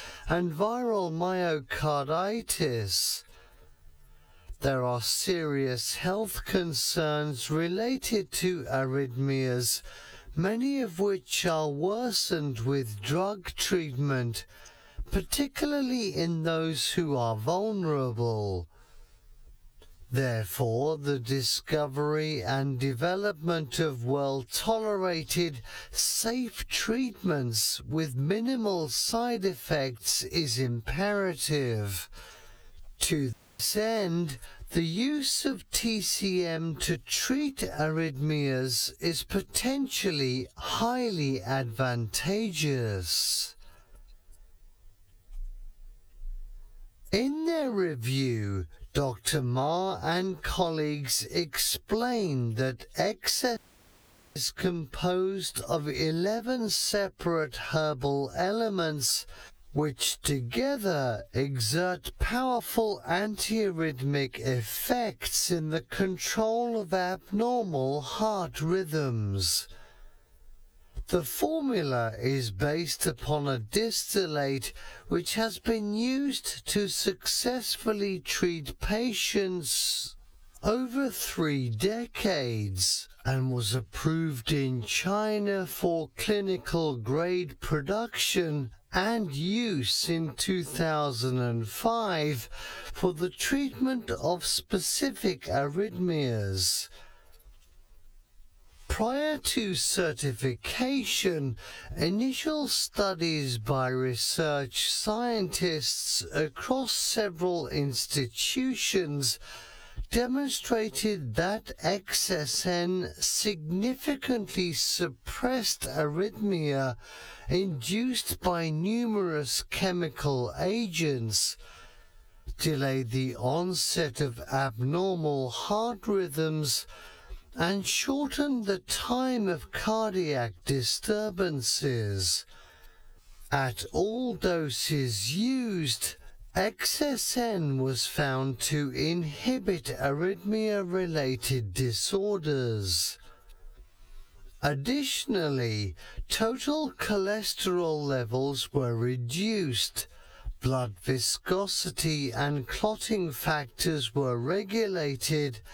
and viral myocarditis. There are serious health concerns related to arrhythmias many of which are worsened with drug treatment. Particularly in those who are vulnerable. Therefore, the discovery and development of well tolerated, safe treatments with minimal side effects is imperative. To this end, the use of TCM to treat arrhythmias is potentially highly advantageous. In their review, Dr. Ma and colleagues explained that XSN is composed of 11 separate herbal elements, which together exert powerful antiarrhythmic effects in the control of abnormal heart rhythms. The formula is based upon a distillate which has been used to successfully treat patients over three decades and was approved in China for clinical grade production and use in two thousand and five for the treatment of specific arrhythmias. Prior to certification, initial studies by research scientists across several institutions demonstrated that XSN significantly suppressed arrhythmia induced by numerous chemical agents. Delayed the onset of abnormal heart rhythms and shortened the time of cardiac disturbances. At all doses used, XSN was found to inhibit arrhythmia related disorders. Additionally, total cholesterol levels were reduced, blood viscosity and clotting factors were regulated,